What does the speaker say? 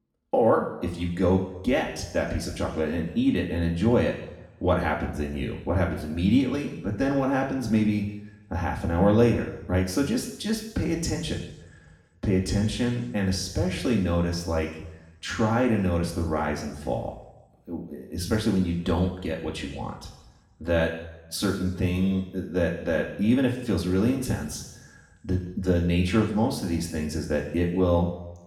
or if you go get that piece of chocolate and eat it and enjoy it what happens in you what happens immediately but then what happens maybe a half an hour later right so just just pay attention pay attention and especially notice like try to notice the rise and fall especially when you don't get what you want that certain thing that that even if it feels really intense the the nature of most of these things is that it will